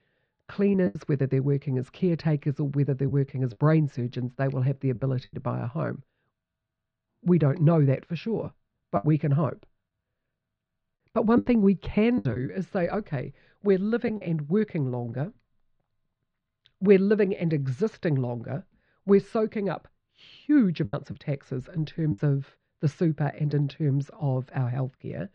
cleaners, whether they're working as caretakers, or whether they're working as brain surgeons, they will have the ability to buy a home. We don't know that for sure, but we can hope. But one thing we can do is say, okay, we're living and working longer we're living and existing longer. we're soaking up huge amounts of taxes in terms of the super and in terms of our health care.